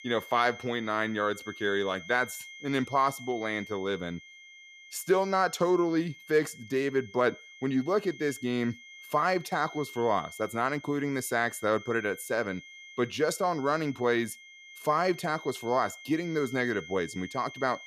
you know, 5.9 yards per carry. Like, that's an impossible land to live in. Still not totally fixed, David. But when you look at this game, Five tackles for loss. That's not including the sacks. So that would put it at seven. But just on running plays, five tackles for loss, getting those negative plays. And we talked about